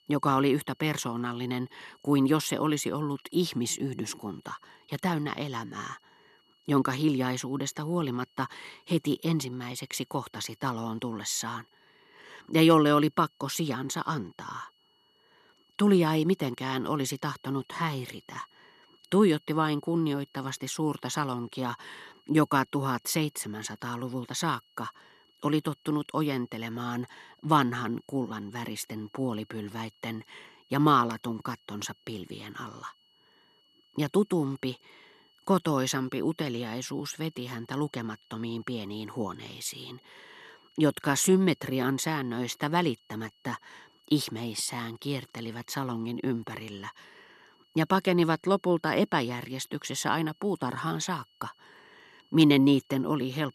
joka oli yhtä persoonallinen kuin jos se olisi ollut ihmisyhdyskunta ja täynnä elämää, jonka hiljaisuudesta huolimatta heti ensimmäiseksi kohtasi taloon tullessaan ja jolle oli pakko sijansa antaa. Tulia ei mitenkään olisi tahtonut häiritä. Tuijotti vain kunnioittavasti suurta salonkia, joka 1700-luvulta saakka oli tottunut ojentelemaan vanhan kullan väristen puolipylväitten ja maalatun kattonsa pilvien alla. Ja tutumpi, kotoisampi uteliaisuus veti häntä lukemattomiin pieniin huoneisiin, jotka symmetrian säännöistä välittämättä ihmeissään kiertelivät salongin ympärillä ja pakenivat lopulta epäjärjestyksessä aina puutarhaan saakka, minne niitten oli